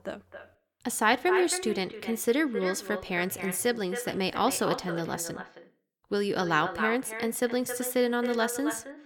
them. Aside from your student, consider rules for parents and siblings that may also attend the lesson. Will you allow parents and siblings to sit in on the lessons?